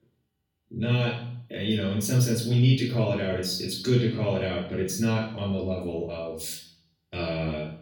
Uh, not. Uh, you know, in some sense, we need to call it out. It's it's good to call it out, but it's not on the level of, uh,